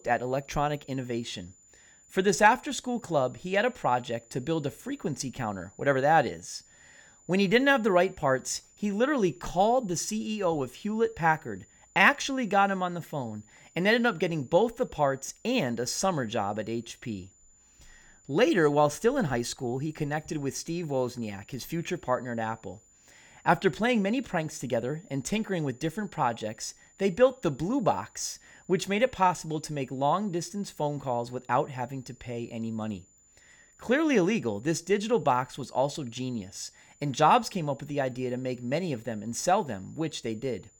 at electronic innovation. For this after school club, he had a project to build a frequency counter, whatever that is. When he didn't have the right parts, he literally called the CEO of Hewlett Packard, actually got him on the phone, and ended up getting both the parts and a summer job at HP. Later, while still in high school, he connected with Steve Wozniak, his future partner at Apple. After playing many pranks together and tinkering with different projects, they built the Blue Box, which made it possible to make long distance phone calls without having to pay any money. Clearly illegal, this digital box was also genius, and Jobs came up with the idea to make many of them and sell them, which they did.